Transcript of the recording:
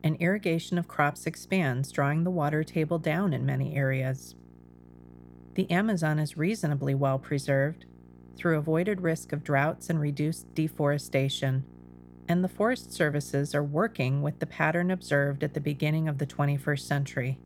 and irrigation of crops expands, drawing the water table down in many areas. The Amazon is reasonably well preserved. Through avoided risk of droughts and reduced deforestation, and the forest services are working with the pattern observed at the beginning of the 21st century.